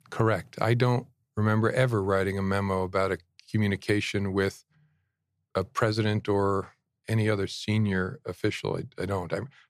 Correct. I don't remember ever writing a memo about a communication with a president or any other senior official. I, I don't. I,